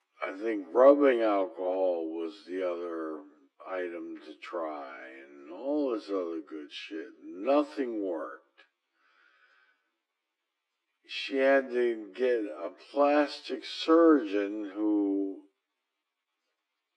i think rubbing alcohol was the other item to try. and all this other good shit. nothing worked. she had to get a plastic surgeon who